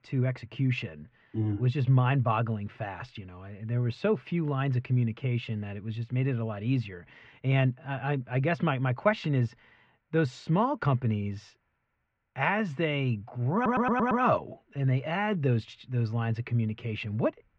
to execution mm. was just mind-boggling fast. You know, I, there were so few lines of communication that it was just made it a lot easier. And I, I, I guess my, my question is: those small companies, as they grow and they add those those lines of communication, what